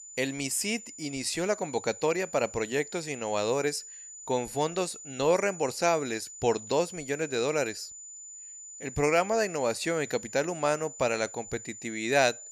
El MISID inició la convocatoria para proyectos innovadores con fondos no reembolsables por 2 millones de dólares. El Programa de Innovación y Capital Humano para la Competitividad